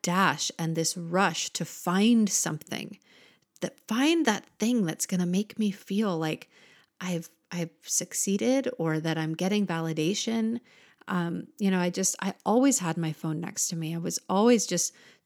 dash and this rush to find something that find that thing that's gonna make me feel like I've I've succeeded or that I'm getting validation. Um, you know, I just I always had my phone next to me. I was always just